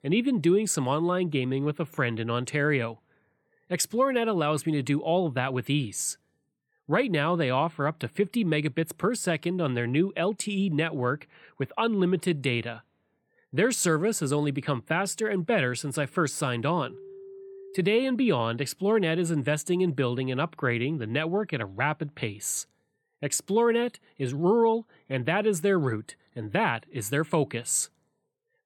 and even doing some online gaming with a friend in Ontario. ExplorNet allows me to do all of that with ease. Right now, they offer up to 50 megabits per second on their new LTE network with unlimited data. Their service has only become faster and better since I first signed on. Today and beyond, ExplorNet is investing in building and upgrading the network at a rapid pace. ExploreNet is rural and that is their route and that is their focus.